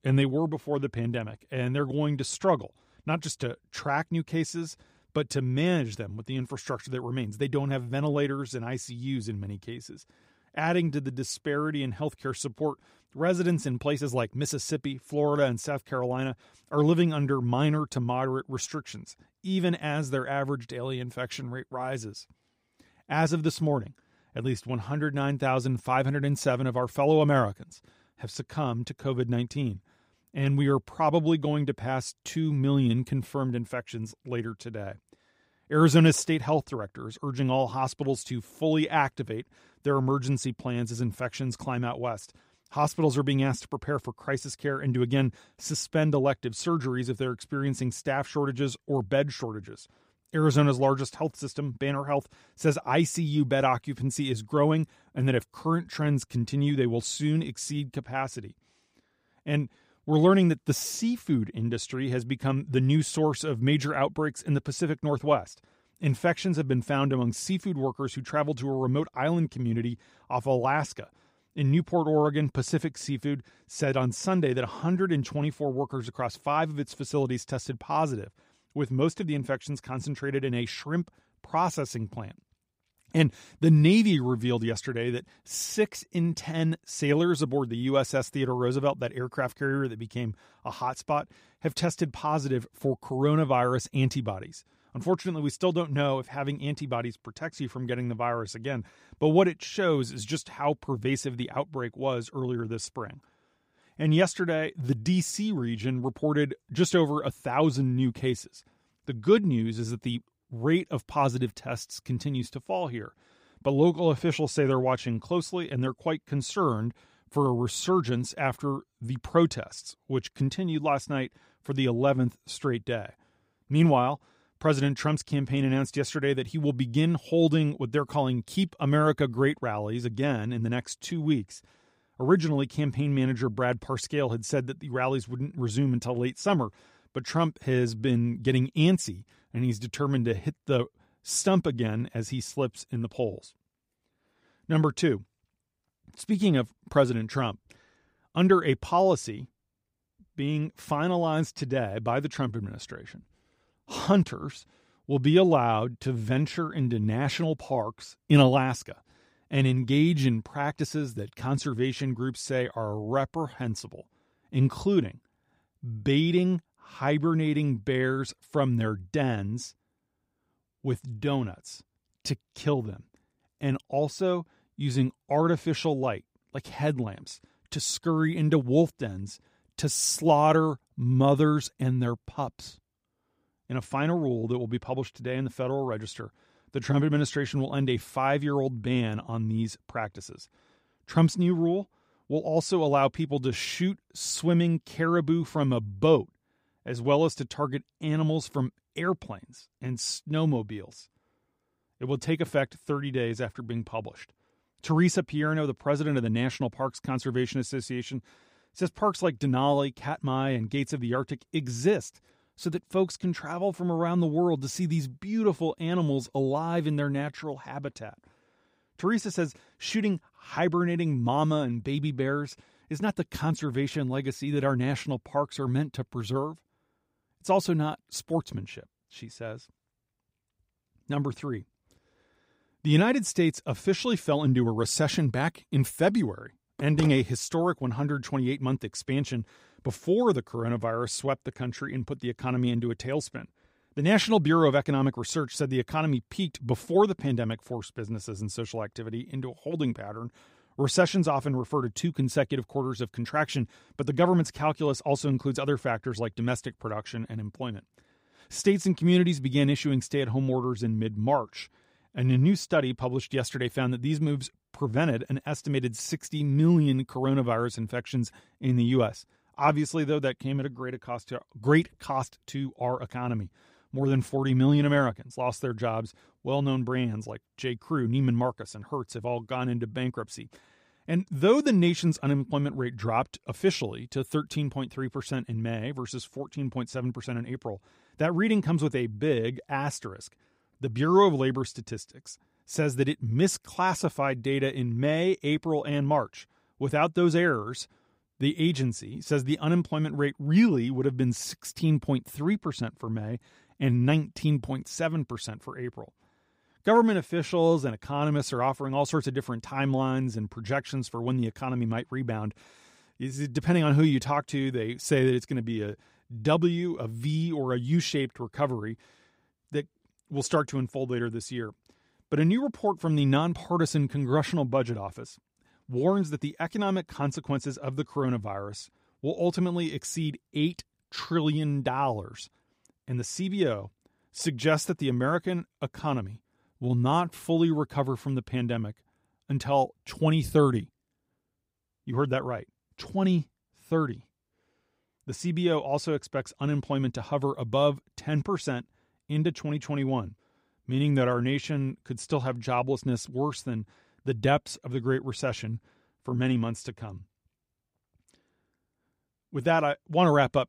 and they were before the pandemic, and they're going to struggle, not just to track new cases, but to manage them with the infrastructure that remains. They don't have ventilators and ICUs in many cases. Adding to the disparity in healthcare support, residents in places like Mississippi, Florida, and South Carolina are living under minor to moderate restrictions, even as their average daily infection rate rises. As of this morning, at least 109,507 of our fellow Americans have succumbed to COVID 19, and we are probably going to pass 2 million confirmed infections later today. Arizona's state health directors urging all hospitals to fully activate their emergency plans as infections climb out west. Hospitals are being asked to prepare for crisis care and to again suspend elective surgeries if they're experiencing staff shortages or bed shortages. Arizona's largest health system, Banner Health, says ICU bed occupancy is growing and that if current trends continue, they will soon exceed capacity. And. We're learning that the seafood industry has become the new source of major outbreaks in the Pacific Northwest. Infections have been found among seafood workers who traveled to a remote island community off of Alaska. In Newport, Oregon, Pacific Seafood said on Sunday that 124 workers across five of its facilities tested positive, with most of the infections concentrated in a shrimp processing plant and the navy revealed yesterday that six in ten sailors aboard the uss theodore roosevelt that aircraft carrier that became a hotspot have tested positive for coronavirus antibodies unfortunately we still don't know if having antibodies protects you from getting the virus again but what it shows is just how pervasive the outbreak was earlier this spring and yesterday the d.c region reported just over a thousand new cases the good news is that the rate of positive tests continues to fall here but local officials say they're watching closely and they're quite concerned for a resurgence after the protests which continued last night for the 11th straight day meanwhile president trump's campaign announced yesterday that he will begin holding what they're calling keep america great rallies again in the next 2 weeks originally campaign manager brad parscale had said that the rallies wouldn't resume until late summer but Trump has been getting antsy and he's determined to hit the stump again as he slips in the polls. Number 2. Speaking of President Trump, under a policy being finalized today by the Trump administration, hunters will be allowed to venture into national parks in Alaska and engage in practices that conservation groups say are reprehensible, including baiting Hibernating bears from their dens with donuts to kill them, and also using artificial light like headlamps to scurry into wolf dens to slaughter mothers and their pups. In a final rule that will be published today in the Federal Register, the Trump administration will end a five year old ban on these practices. Trump's new rule will also allow people to shoot swimming caribou from a boat. As well as to target animals from airplanes and snowmobiles. It will take effect 30 days after being published. Teresa Pierno, the president of the National Parks Conservation Association, says parks like Denali, Katmai, and Gates of the Arctic exist so that folks can travel from around the world to see these beautiful animals alive in their natural habitat. Teresa says shooting hibernating mama and baby bears is not the conservation legacy that our national parks are meant to preserve. It's also not sportsmanship, she says. Number three. The United States officially fell into a recession back in February, ending a historic 128 month expansion before the coronavirus swept the country and put the economy into a tailspin. The National Bureau of Economic Research said the economy peaked before the pandemic forced businesses and social activity into a holding pattern. Recessions often refer to two consecutive quarters of contraction, but the government's calculus also includes other factors like domestic production and employment. States and communities began issuing stay at home orders in mid March, and a new study published yesterday found that these moves prevented an estimated 60 million coronavirus infections in the U.S. Obviously, though, that came at a great cost to our, cost to our economy. More than 40 million Americans lost their jobs. Well known brands like J. Crew, Neiman Marcus, and Hertz have all gone into bankruptcy. And though the nation's unemployment rate dropped officially to 13.3% in May versus 14.7% in April, that reading comes with a big asterisk. The Bureau of Labor Statistics says that it misclassified data in May, April, and March. Without those errors, the agency says the unemployment rate really would have been 16.3% for May. And 19.7% for April. Government officials and economists are offering all sorts of different timelines and projections for when the economy might rebound. Depending on who you talk to, they say that it's going to be a W, a V, or a U shaped recovery that will start to unfold later this year. But a new report from the nonpartisan Congressional Budget Office warns that the economic consequences of the coronavirus will ultimately exceed $8 trillion. And the CBO suggests that the American economy will not fully recover from the pandemic until 2030. You heard that right 2030. The CBO also expects unemployment to hover above 10% into 2021, meaning that our nation could still have joblessness worse than the depths of the Great Recession for many months to come. With that, I want to wrap up